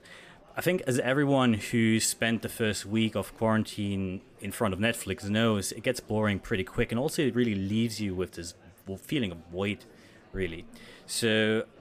I think, as everyone who spent the first week of quarantine in front of Netflix knows, it gets boring pretty quick. And also, it really leaves you with this feeling of weight, really. So,